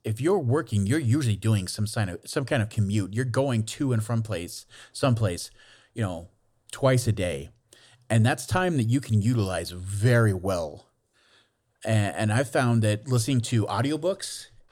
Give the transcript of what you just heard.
If you're working, you're usually doing some sign of some kind of commute. You're going to and from place, some place, you know, twice a day, and that's time that you can utilize very well. And, and I've found that listening to audiobooks